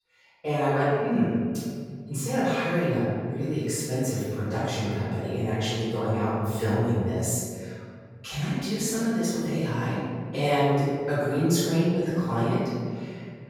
and i went hmm Instead of hiring a really expensive production company and actually going out and filming this, can I do some of this with AI and a green screen with the client?